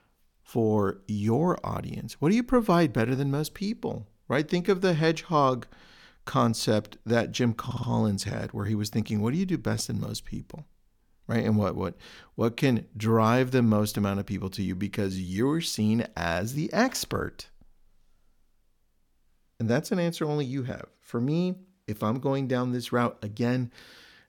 for your audience, what do you provide better than most people? Right? Think of the hedgehog concept that Jim Collins had where he was thinking, what do you do best in most people? Right? And what what what can drive the most amount of people to you because you're seen as the expert? And that's an answer only you have. For me, if I'm going down this route again,